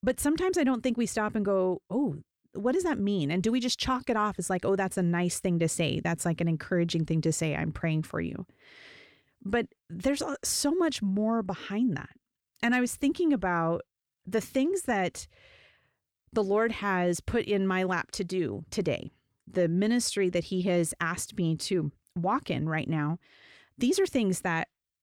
But sometimes I don't think we stop and go, "Oh, what does that mean?" And do we just chalk it off as like, "Oh, that's a nice thing to say. That's like an encouraging thing to say. I'm praying for you." But there's so much more behind that and i was thinking about the things that the lord has put in my lap to do today the ministry that he has asked me to walk in right now these are things that